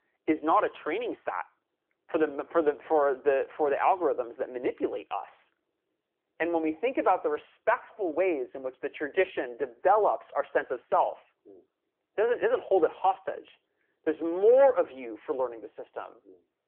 is not a training set for the for the for the for the algorithms that manipulate us and when we think about the respectful ways in which the tradition develops our sense of self mm. doesn't isn't hold it hostage there's more of you for learning the system mm.